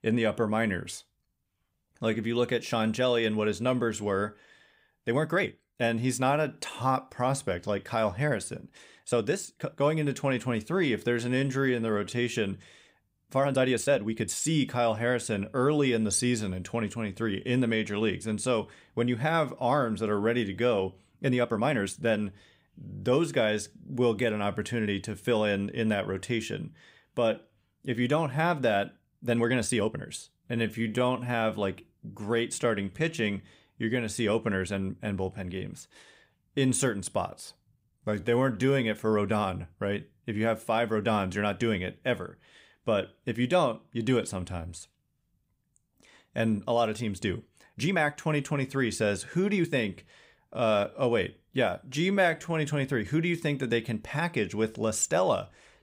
in the upper minors. Like if you look at Sean Jelly and what his numbers were, they weren't great and he's not a top prospect like Kyle Harrison so this going into 2023 if there's an injury in the rotation Farhan's idea said we could see Kyle Harrison early in the season in 2023 in the major leagues and so when you have arms that are ready to go in the upper minors then those guys will get an opportunity to fill in in that rotation but if you don't have that then we're going to see openers and if you don't have like great starting pitching you're gonna see openers and, and bullpen games in certain spots. Like they weren't doing it for Rodon, right? If you have five Rodons, you're not doing it ever. But if you don't, you do it sometimes. And a lot of teams do. GMAC 2023 says, Who do you think? Uh, oh wait. Yeah. GMAC 2023, who do you think that they can package with LaStella